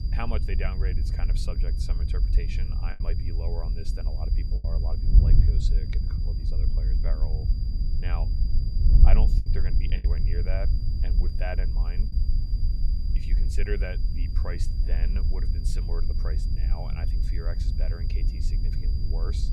how much they downgraded is kind of subject to some interpretation. I might be lower on this than a lot of people are. A lot of people like Piosik and a couple of these other players barrel. Now, I don't think they're going to be anywhere near that, and with that in mind, if you consider that the price then would have been similar to the price now, and I think FearX is better and KT significantly worse.